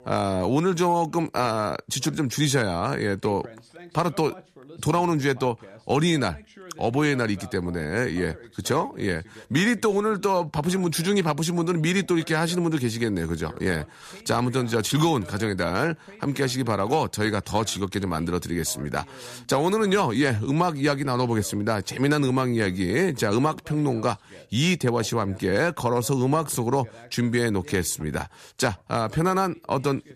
오늘 조금 아 지출을 좀 줄이셔야 예또 바로 또 돌아오는 주에 또 어린이날 어버이의 날이 있기 때문에, 예. 그쵸? 예. 미리 또 오늘 또 바쁘신 분, 주중이 바쁘신 분들은 미리 또 이렇게 하시는 분들 계시겠네요. 그죠? 예. 자, 아무튼 즐거운 가정의 달 함께 하시기 바라고 저희가 더 즐겁게 좀 만들어드리겠습니다. 자, 오늘은요, 예, 음악 이야기 나눠보겠습니다. 재미난 음악 이야기. 자, 음악 평론가 이대화씨와 함께 걸어서 음악 속으로 준비해 놓겠습니다. 자, 아, 편안한 어떤